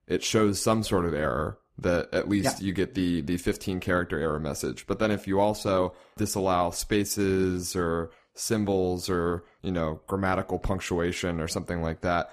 it shows some sort of error that at least yeah. you get the the 15 character error message but then if you also disallow spaces or symbols or you know grammatical punctuation or something like that